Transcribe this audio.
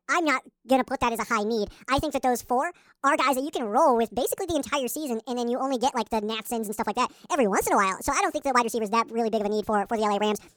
I'm not gonna put that as a high need. I think that those four are guys that you can roll with basically the entire season and then you only get like the Natsons and stuff like that every once in a while. So I don't think the wide receiver is that really big of a need for for the LA Rams.